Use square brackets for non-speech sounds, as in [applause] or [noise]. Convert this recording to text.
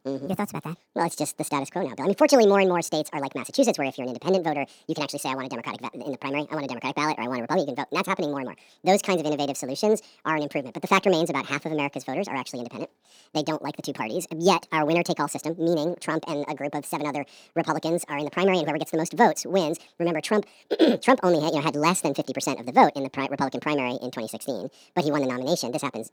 your thoughts about that well, it's just the status quo now, Bill. I mean, fortunately, more and more states are like Massachusetts, where if you're an independent voter, you can actually say, I want a Democratic va- in the primary, I want a Democratic ballot, or I want a Republican, you can vote. And that's happening more and more. Those kinds of innovative solutions are an improvement. But the fact remains about half of America's voters are actually independent. They don't like the two parties. Yet, our winner take all system, meaning Trump and a group of seven other Republicans are in the primary and whoever gets the most votes wins. Remember Trump [clears throat] Trump only had, you know had less than 50% of the vote in the pri- Republican primary in 2016, but he won the nomination. This happens